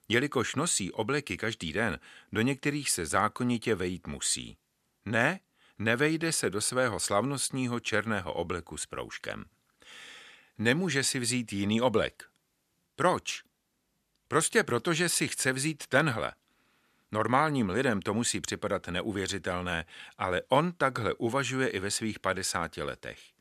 jelikož nosí obleky každý den, do některých se zákonitě vejít musí. Ne? nevejde se do svého slavnostního černého obleku s proužkem. Nemůže si vzít jiný oblek. Proč? Prostě proto, že si chce vzít tenhle. Normálním lidem to musí připadat neuvěřitelné, ale on takhle uvažuje i ve svých 50 letech.